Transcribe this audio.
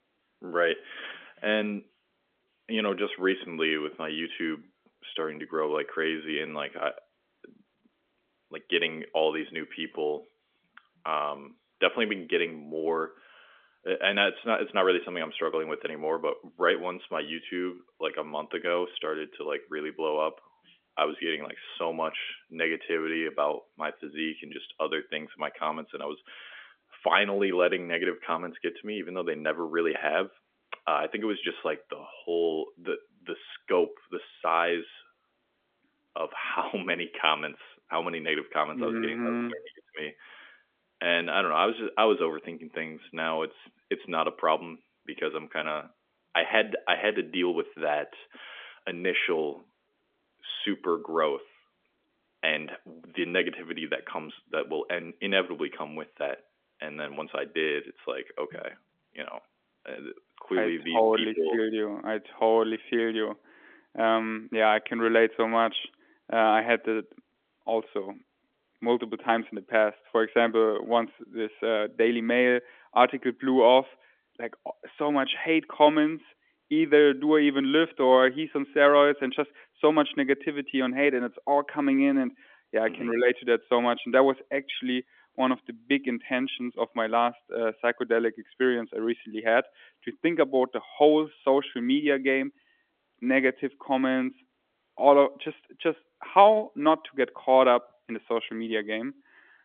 right and you know just recently with my youtube starting to grow like crazy and like i like getting all these new people um definitely been getting more and it's not it's not really something i'm struggling with anymore but right once my youtube like a month ago started to like really blow up i was getting like so much negativity about my physique and just other things in my comments and i was finally letting negative comments get to me even though they never really have uh, i think it was just like the whole the the scope the size of how many comments how many negative comments mm-hmm. i was getting that was to me and i don't know i was just, i was overthinking things now it's it's not a problem because i'm kind of i had i had to deal with that initial super growth and the negativity that comes that will en- inevitably come with that and then once i did it's like okay you know uh, Clearly, I totally people. feel you. I totally feel you. um yeah, I can relate so much. Uh, I had that also multiple times in the past. For example, once this uh, Daily Mail article blew off like so much hate comments, either do I even lift or he's on steroids and just so much negativity on hate and it's all coming in and. Yeah, I can mm-hmm. relate to that so much, and that was actually one of the big intentions of my last uh, psychedelic experience I recently had—to think about the whole social media game, negative comments, all of, just just how not to get caught up in the social media game.